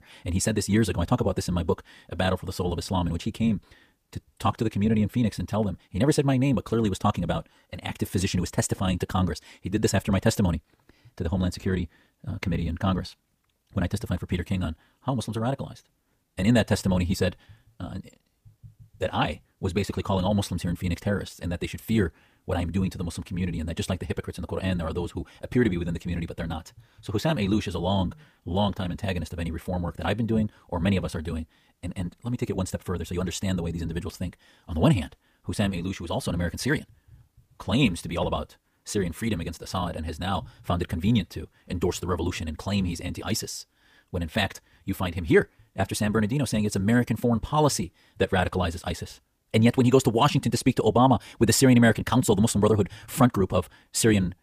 and he said this years ago i talk about this in my book a battle for the soul of islam in which he came to talk to the community in phoenix and tell them he never said my name but clearly was talking about an active physician who was testifying to congress he did this after my testimony to the homeland security uh, committee in congress when i testified for peter king on how Muslims are radicalized. And in that testimony, he said uh, that I was basically calling all Muslims here in Phoenix terrorists and that they should fear what I am doing to the Muslim community. And that just like the hypocrites in the Quran, there are those who appear to be within the community, but they're not. So Hussam Elush is a long, long time antagonist of any reform work that I've been doing or many of us are doing. And, and let me take it one step further so you understand the way these individuals think. on the one hand, hussein al-oush, is also an american syrian, claims to be all about syrian freedom against assad and has now found it convenient to endorse the revolution and claim he's anti-isis when, in fact, you find him here after san bernardino saying it's american foreign policy that radicalizes isis and yet when he goes to Washington to speak to Obama with the Syrian American Council the Muslim Brotherhood front group of Syrian